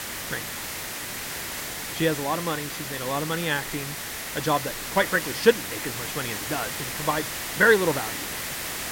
right now? She has a lot of money. She's made a lot of money acting, a job that, quite frankly, shouldn't make as much money as it does because it provides very little value